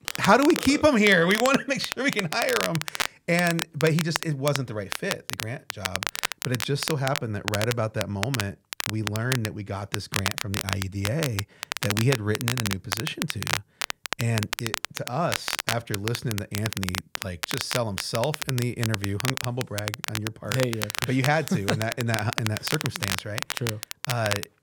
how do we keep him here we want to make sure we can hire him and but he just it wasn't the right fit the grant job but it just so happened that right about that moment we learned that we got this grant from the IEDA that we had written in a new position to and it to us after listening to Anthony like just sell himself in the interview hum, humble brag on your part hey, yeah, but sure. you had to in that in that in that circumstance right true uh,